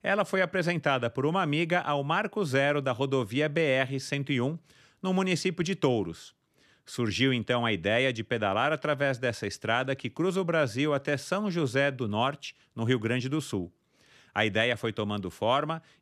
ela foi apresentada por uma amiga ao Marco Zero da rodovia BR-101, no município de Touros. Surgiu então a ideia de pedalar através dessa estrada que cruza o Brasil até São José do Norte, no Rio Grande do Sul. A ideia foi tomando forma